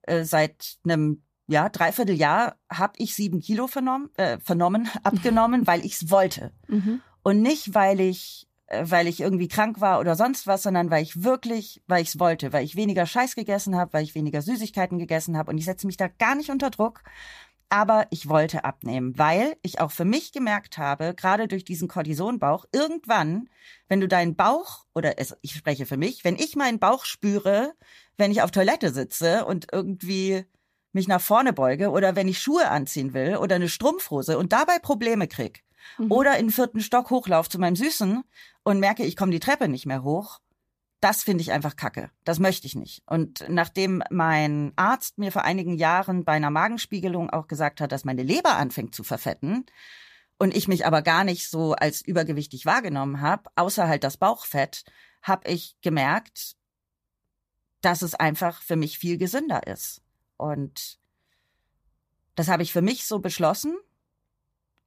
äh, seit einem ja, Dreivierteljahr, habe ich sieben Kilo vernommen, äh, vernommen abgenommen, mhm. weil ich es wollte. Mhm. Und nicht, weil ich weil ich irgendwie krank war oder sonst was, sondern weil ich wirklich, weil ich es wollte, weil ich weniger Scheiß gegessen habe, weil ich weniger Süßigkeiten gegessen habe und ich setze mich da gar nicht unter Druck. Aber ich wollte abnehmen, weil ich auch für mich gemerkt habe, gerade durch diesen Cortisonbauch irgendwann, wenn du deinen Bauch oder es, ich spreche für mich, wenn ich meinen Bauch spüre, wenn ich auf Toilette sitze und irgendwie mich nach vorne beuge oder wenn ich Schuhe anziehen will oder eine Strumpfhose und dabei Probleme krieg. Mhm. Oder in vierten Stock hochlauf zu meinem Süßen und merke, ich komme die Treppe nicht mehr hoch. Das finde ich einfach kacke. Das möchte ich nicht. Und nachdem mein Arzt mir vor einigen Jahren bei einer Magenspiegelung auch gesagt hat, dass meine Leber anfängt zu verfetten und ich mich aber gar nicht so als übergewichtig wahrgenommen habe, außer halt das Bauchfett, habe ich gemerkt, dass es einfach für mich viel gesünder ist. Und das habe ich für mich so beschlossen.